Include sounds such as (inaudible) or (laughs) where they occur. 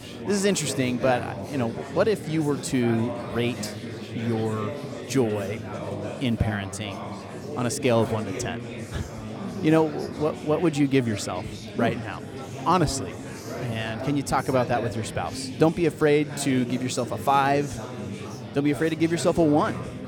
this is interesting. But you know, what if you were to rate your joy in parenting on a scale of one to ten? Mm-hmm. (laughs) you know, what what would you give yourself right Ooh. now, honestly? And can you talk about that with your spouse? Don't be afraid to give yourself a five. Don't be afraid to give yourself a one.